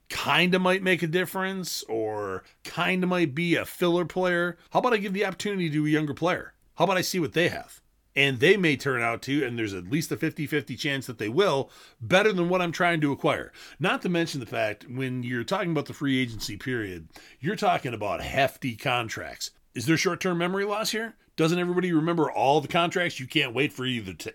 Kind of might make a difference or kind of might be a filler player. How about I give the opportunity to a younger player? How about I see what they have? And they may turn out to, and there's at least a 50 50 chance that they will, better than what I'm trying to acquire. Not to mention the fact when you're talking about the free agency period, you're talking about hefty contracts. Is there short term memory loss here? Doesn't everybody remember all the contracts you can't wait for either to